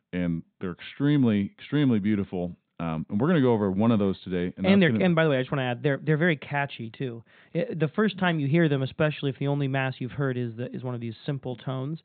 and they're extremely, extremely beautiful. Um, and we're going to go over one of those today. And and, gonna... and by the way, I just want to add they're they're very catchy too. It, the first time you hear them, especially if the only mass you've heard is, the, is one of these simple tones,